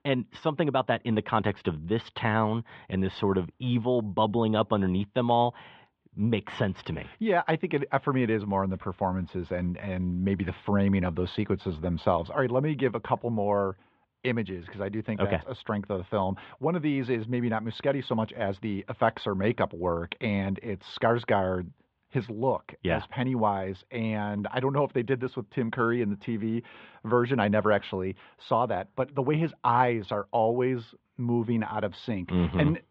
and something about that in the context of this town and this sort of evil bubbling up underneath them all Makes sense to me. Yeah, I think it, for me it is more in the performances and and maybe the framing of those sequences themselves. All right, let me give a couple more images because I do think okay. that's a strength of the film. One of these is maybe not Muschetti so much as the effects or makeup work, and it's Scarsgard, his look yeah. as Pennywise. And I don't know if they did this with Tim Curry in the TV version. I never actually saw that. But the way his eyes are always. Moving out of sync. Mm-hmm. And